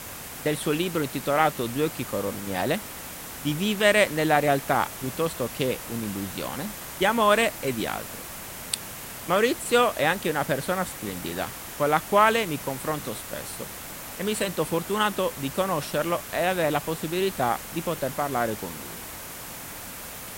del suo libro intitolato Due occhi color miele, di vivere nella realtà piuttosto che un'illusione, di amore e di altro. Maurizio è anche una persona splendida con la quale mi confronto spesso e mi sento fortunato di conoscerlo e avere la possibilità di poter parlare con lui.